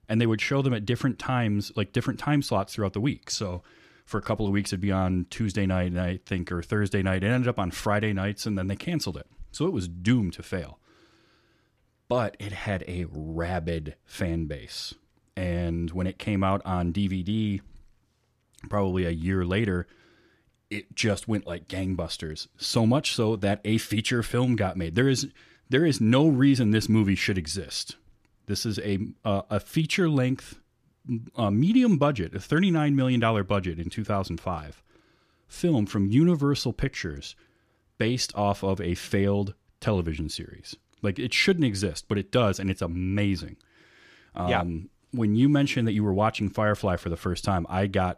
and they would show them at different times, like different time slots throughout the week. So, for a couple of weeks, it'd be on Tuesday night, I think, or Thursday night. It ended up on Friday nights and then they canceled it. So, it was doomed to fail. But it had a rabid fan base. And when it came out on DVD, probably a year later, it just went like gangbusters so much so that a feature film got made there is There is no reason this movie should exist. This is a uh, a feature length uh, medium budget a thirty nine million dollar budget in two thousand and five film from Universal Pictures based off of a failed television series like it shouldn't exist, but it does, and it's amazing. Um, yeah. when you mentioned that you were watching Firefly for the first time, I got